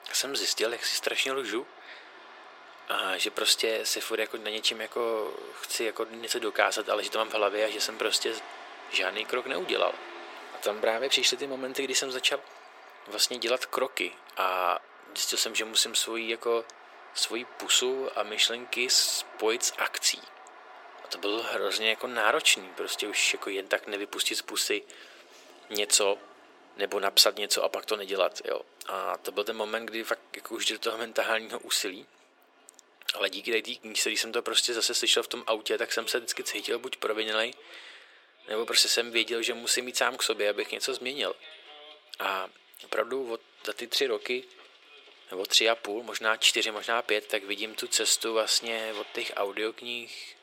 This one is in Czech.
jsem zjistil, jak si strašně lžu a že prostě se furt jako na něčem jako chci jako něco dokázat, ale že to mám v hlavě a že jsem prostě žádný krok neudělal. A tam právě přišly ty momenty, kdy jsem začal vlastně dělat kroky a zjistil jsem, že musím svoji jako svoji pusu a myšlenky spojit s akcí. A to bylo hrozně jako náročné, prostě už jako jen tak nevypustit z pusy něco nebo napsat něco a pak to nedělat, jo. A to byl ten moment, kdy fakt jako už do toho mentálního úsilí ale díky té knížce, jsem to prostě zase slyšel v tom autě, tak jsem se vždycky cítil buď proviněnej, nebo prostě jsem věděl, že musím mít sám k sobě, abych něco změnil. A opravdu od za ty tři roky, nebo tři a půl, možná čtyři, možná pět, tak vidím tu cestu vlastně od těch audiokních,